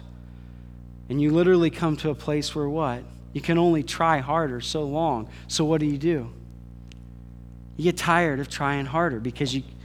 And you literally come to a place where what? You can only try harder so long. So what do you do? You get tired of trying harder because you,